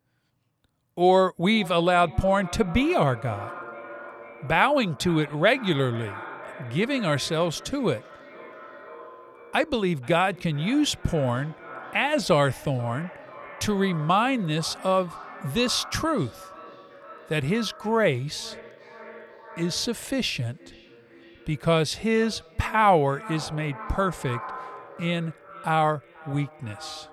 or we've allowed porn to be our god bowing to it regularly giving ourselves to it i believe god can use porn as our thorn to remind us of this truth that his grace is sufficient because his power is made perfect in our Weakness.